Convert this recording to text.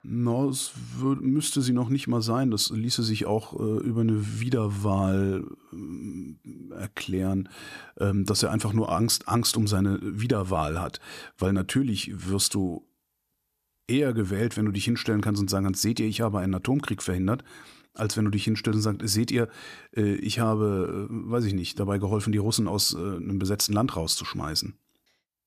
No, es w- müsste sie noch nicht mal sein. Das ließe sich auch äh, über eine Wiederwahl äh, erklären, ähm, dass er einfach nur Angst, Angst um seine Wiederwahl hat. Weil natürlich wirst du eher gewählt, wenn du dich hinstellen kannst und sagen kannst, seht ihr, ich habe einen Atomkrieg verhindert, als wenn du dich hinstellst und sagst, seht ihr, äh, ich habe, äh, weiß ich nicht, dabei geholfen, die Russen aus äh, einem besetzten Land rauszuschmeißen.